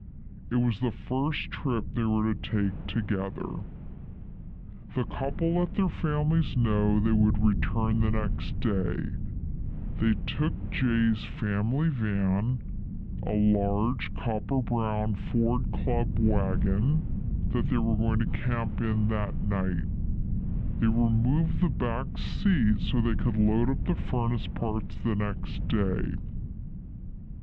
It was the first trip they were to take together. The couple let their families know they would return the next day. They took Jay's family van, a large copper brown Ford Club wagon, that they were going to camp in that night. They removed the back seat so they could load up the furnace parts the next day.